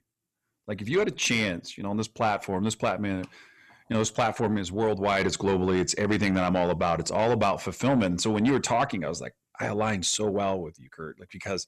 Like if you had a chance, you know, on this platform, this platform you know, this platform is worldwide. It's globally, it's everything that I'm all about. It's all about fulfillment. So when you were talking, I was like, I aligned so well with you, Kurt, like, because